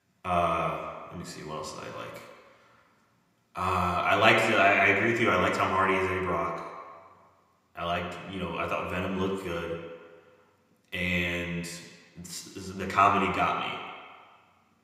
Uh, let me see what else did I like. Uh, I liked. I, I agree with you. I liked Tom Hardy as Eddie Brock. I liked. You know, I thought Venom looked good and it's, it's, the comedy got me